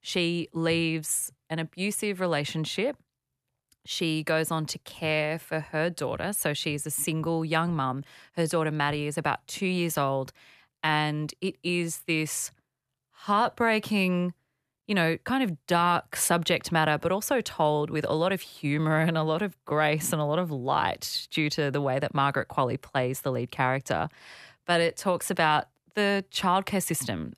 she leaves an abusive relationship she goes on to care for her daughter so she is a single young mum her daughter maddie is about two years old and it is this heartbreaking you know kind of dark subject matter but also told with a lot of humour and a lot of grace and a lot of light due to the way that margaret qualley plays the lead character but it talks about the childcare system